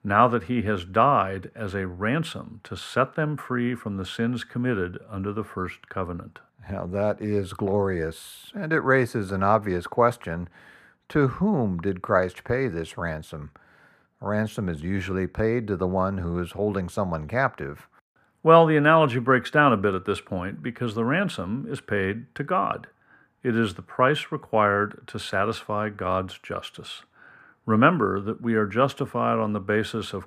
now that he has died as a ransom to set them free from the sins committed under the first covenant. now that is glorious and it raises an obvious question to whom did christ pay this ransom ransom is usually paid to the one who is holding someone captive. well the analogy breaks down a bit at this point because the ransom is paid to god it is the price required to satisfy god's justice remember that we are justified on the basis of